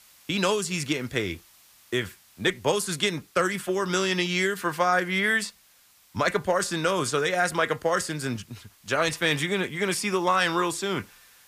He knows he's getting paid. If Nick Bose is getting $34 million a year for five years, Micah Parsons knows. So they asked Micah Parsons and Giants fans, you're gonna, you're gonna see the line real soon.